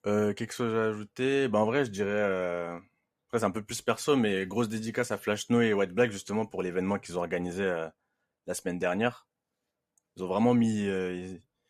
quelque chose à ajouter. Bah, ben, en vrai, je dirais. Euh après c'est un peu plus perso mais grosse dédicace à Flash no et White Black justement pour l'événement qu'ils ont organisé euh, la semaine dernière ils ont vraiment mis euh...